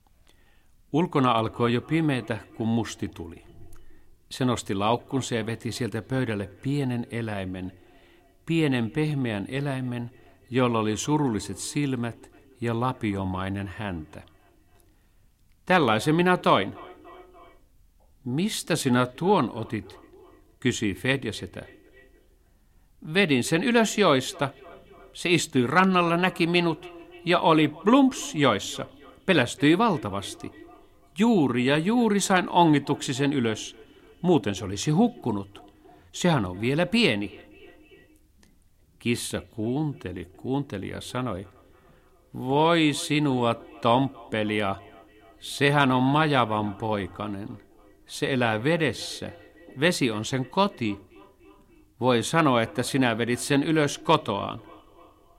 Ulkona alkoi jo pimeitä, kun musti tuli. Se nosti laukkunsa ja veti sieltä pöydälle pienen eläimen, pienen pehmeän eläimen, jolla oli surulliset silmät ja lapiomainen häntä. Tällaisen minä toin. Mistä sinä tuon otit, kysyi Fedja Vedin sen ylös joista. Se istui rannalla, näki minut ja oli plums joissa. Pelästyi valtavasti. Juuri ja juuri sain ongituksi sen ylös. Muuten se olisi hukkunut. Sehän on vielä pieni. Kissa kuunteli, kuunteli ja sanoi. Voi sinua, tomppelia. Sehän on majavan poikanen. Se elää vedessä. Vesi on sen koti. Voi sanoa, että sinä vedit sen ylös kotoaan.